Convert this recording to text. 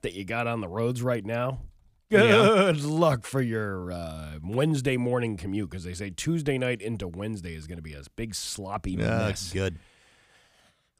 that you got on the roads right now. Good yeah. luck for your uh, Wednesday morning commute because they say Tuesday night into Wednesday is going to be a big sloppy mess. That's oh, good.